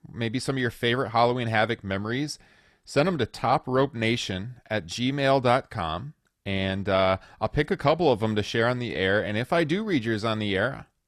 maybe some of your favorite Halloween Havoc memories, send them to toprope nation at gmail.com. And uh, I'll pick a couple of them to share on the air. And if I do read yours on the air,